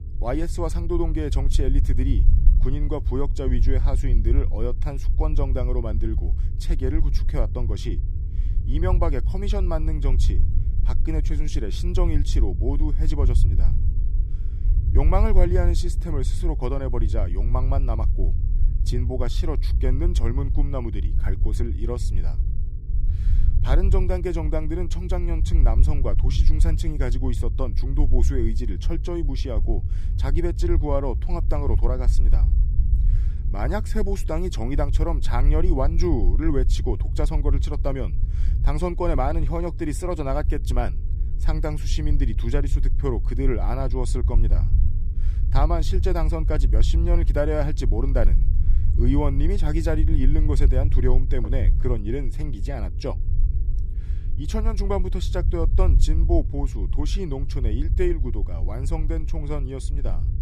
YS와 상도동계의 정치 엘리트들이 군인과 부역자 위주의 하수인들을 어엿한 숙권정당으로 만들고 체계를 구축해왔던 것이 이명박의 커미션 만능 정치, 박근혜 최순실의 신정일치로 모두 해집어졌습니다 욕망을 관리하는 시스템을 스스로 걷어내버리자 욕망만 남았고 진보가 싫어 죽겠는 젊은 꿈나무들이 갈 곳을 잃었습니다. 바른 정당계 정당들은 청장년층 남성과 도시중산층이 가지고 있었던 중도보수의 의지를 철저히 무시하고 자기 배지를 구하러 통합당으로 돌아갔습니다. 만약 세 보수당이 정의당처럼 장렬히 완주를 외치고 독자 선거를 치렀다면 당선권에 많은 현역들이 쓰러져 나갔겠지만 상당수 시민들이 두자리 수 득표로 그들을 안아주었을 겁니다. 다만 실제 당선까지 몇십 년을 기다려야 할지 모른다는 의원님이 자기 자리를 잃는 것에 대한 두려움 때문에 그런 일은 생기지 않았죠. 2000년 중반부터 시작되었던 진보 보수 도시 농촌의 일대일 구도가 완성된 총선이었습니다.